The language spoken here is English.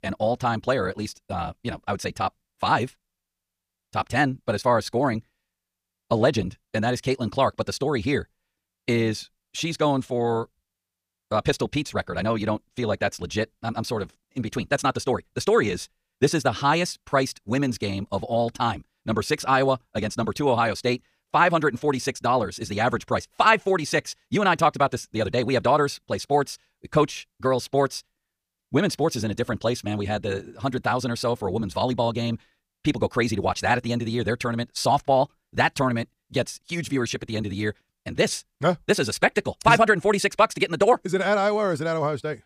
and all time player, at least, uh, you know, I would say top five, top 10. But as far as scoring, A legend, and that is Caitlin Clark. But the story here is she's going for Pistol Pete's record. I know you don't feel like that's legit. I'm I'm sort of in between. That's not the story. The story is this is the highest priced women's game of all time. Number six Iowa against number two Ohio State. Five hundred and forty six dollars is the average price. Five forty six you and i talked about this the other day we have daughters play sports coach girls sports women's sports is in a different place man we had the 100000 or so for a women's volleyball game people go crazy to watch that at the end of the year their tournament softball that tournament gets huge viewership at the end of the year and this huh? this is a spectacle is 546 it, bucks to get in the door is it at iowa or is it at ohio state